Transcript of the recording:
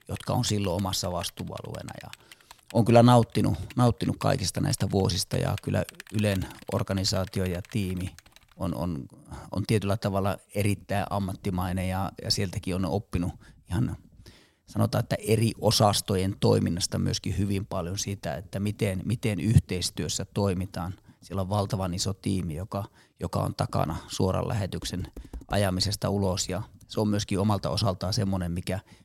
jotka on silloin omassa vastuualueena. Ja on kyllä nauttinut, nauttinut, kaikista näistä vuosista ja kyllä Ylen organisaatio ja tiimi on, on, on tietyllä tavalla erittäin ammattimainen ja, ja sieltäkin on oppinut ihan Sanotaan, että eri osastojen toiminnasta myöskin hyvin paljon sitä, että miten, miten yhteistyössä toimitaan. Siellä on valtavan iso tiimi, joka, joka on takana suoran lähetyksen ajamisesta ulos, ja se on myöskin omalta osaltaan semmoinen, mikä,